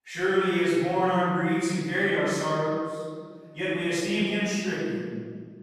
Surely he has borne our griefs and carried our sorrows, yet we esteemed him stricken,